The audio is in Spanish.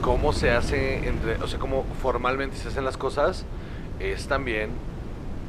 cómo se hace, re, o sea, cómo formalmente se hacen las cosas, es también